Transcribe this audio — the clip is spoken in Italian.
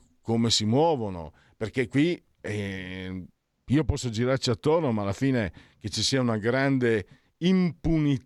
come si muovono. Perché qui eh, io posso girarci attorno, ma alla fine che ci sia una grande